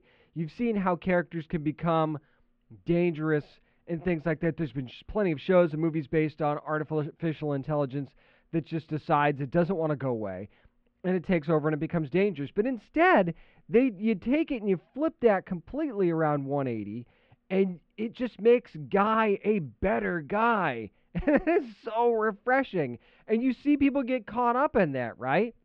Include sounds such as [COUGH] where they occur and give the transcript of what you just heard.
You've seen how characters can become dangerous and things like that. There's been just plenty of shows and movies based on artificial intelligence that just decides it doesn't want to go away, and it takes over and it becomes dangerous. But instead, they you take it and you flip that completely around one eighty and it just makes guy a better guy [LAUGHS] it's so refreshing and you see people get caught up in that right